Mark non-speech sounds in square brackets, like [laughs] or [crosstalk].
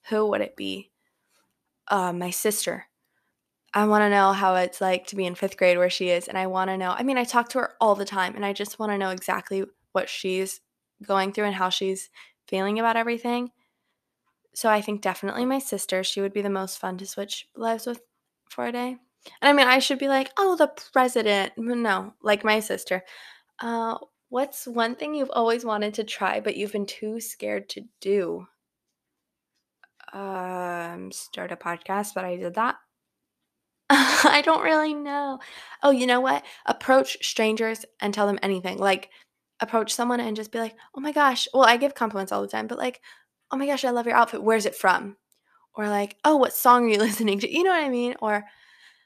who would it be? Uh, my sister. I want to know how it's like to be in fifth grade where she is. And I want to know, I mean, I talk to her all the time and I just want to know exactly what she's going through and how she's feeling about everything. So I think definitely my sister. She would be the most fun to switch lives with for a day. And I mean, I should be like, oh, the president. No, like my sister. Uh, what's one thing you've always wanted to try, but you've been too scared to do? um start a podcast but i did that [laughs] i don't really know oh you know what approach strangers and tell them anything like approach someone and just be like oh my gosh well i give compliments all the time but like oh my gosh i love your outfit where's it from or like oh what song are you listening to you know what i mean or